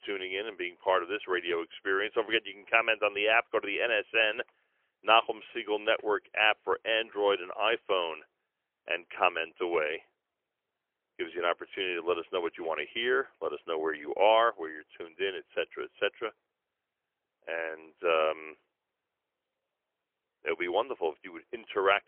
tuning in and being part of this radio experience. Don't forget, you can comment on the app. Go to the NSN Nachum Siegel Network app for Android and iPhone, and comment away. Gives you an opportunity to let us know what you want to hear, let us know where you are, where you're tuned in, etc., cetera, etc. Cetera. And um, it would be wonderful if you would